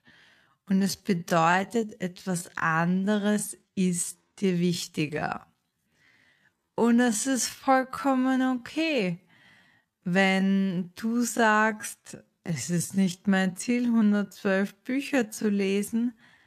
und es bedeutet, etwas anderes ist dir wichtiger. Und es ist vollkommen okay. Wenn du sagst, es ist nicht mein Ziel, 112 Bücher zu lesen,